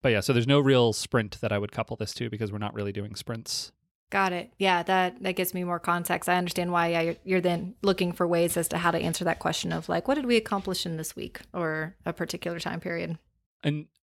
but yeah so there's no real sprint that i would couple this to because we're not really doing sprints got it yeah that that gives me more context i understand why yeah, you're, you're then looking for ways as to how to answer that question of like what did we accomplish in this week or a particular time period and